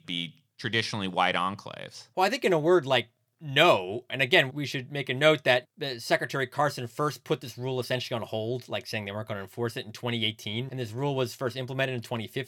be traditionally white enclaves? Well, I think, in a word like no, and again, we should make a note that Secretary Carson first put this rule essentially on hold, like saying they weren't going to enforce it in 2018. And this rule was first implemented in